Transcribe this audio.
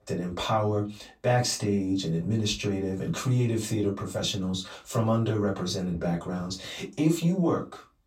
and empower backstage and administrative and creative theater professionals from underrepresented backgrounds. If you work